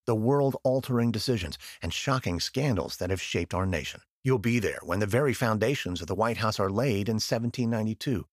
the world altering decisions, and shocking scandals that have shaped our nation. You'll be there when the very foundations of the White House are laid in 1792,